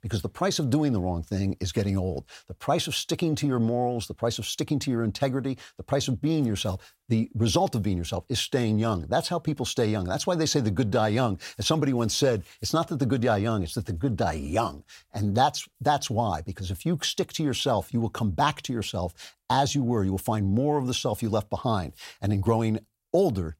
because the price of doing the wrong thing is getting old the price of sticking to your morals the price of sticking to your integrity the price of being yourself the result of being yourself is staying young that's how people stay young that's why they say the good die young and somebody once said it's not that the good die young it's that the good die young and that's that's why because if you stick to yourself you will come back to yourself as you were you will find more of the self you left behind and in growing older